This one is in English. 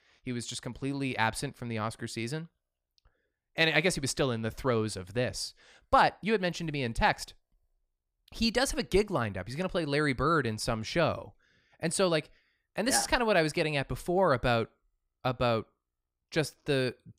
he was just completely absent from the Oscar season. And I guess he was still in the throes of this. But you had mentioned to me in text. He does have a gig lined up. He's going to play Larry Bird in some show. And so like and this yeah. is kind of what I was getting at before about about just the